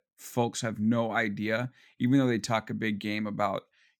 folks have no idea even though they talk a big game about,